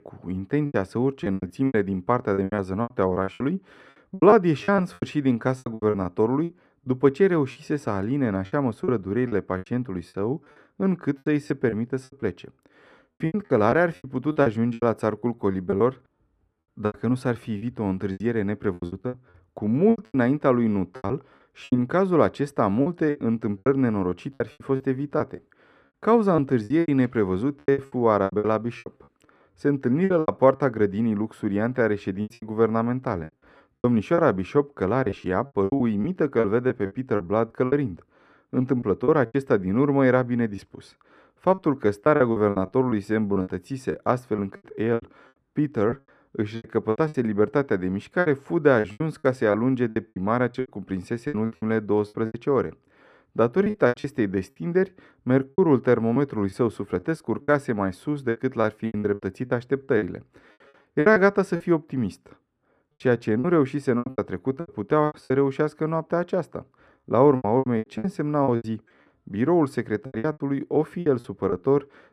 cu intenția să urce înălțimile din partea de miază noaptea orașului, Blad ieșea în sfârșit din casa guvernatorului, după ce reușise să aline în așa măsură durerile pacientului său, încât să îi se permită să plece. Fiind că larea ar fi putut ajunge la țarcul colibelor, dacă nu s-ar fi ivit o întârziere neprevăzută, cu mult înaintea lui Nutal și în cazul acesta multe întâmplări nenorocite ar fi fost evitate. Cauza întârzierii neprevăzute fu Arabella Bishop. Se întâlnire la poarta grădinii luxuriante a reședinței guvernamentale. Domnișoara Bishop, călare și ea, păru uimită că îl vede pe Peter Blood călărind. Întâmplător, acesta din urmă era bine dispus. Faptul că starea guvernatorului se îmbunătățise astfel încât el, Peter, își recăpătase libertatea de mișcare, fude a ajuns ca să-i alunge de primarea cel cu prinsese în ultimele 12 ore. Datorită acestei destinderi, mercurul termometrului său sufletesc urcase mai sus decât l-ar fi îndreptățit așteptările. Era gata să fie optimist. Ceea ce nu reușise noaptea trecută putea să reușească noaptea aceasta. La urma urmei, ce însemna o zi? Biroul secretariatului o fi el supărător,